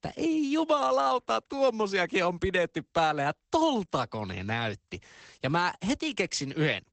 ei Jumalauta, tuommoisiakin on pidetty päälle ja toltakone näytti. Ja mä heti keksin yhden,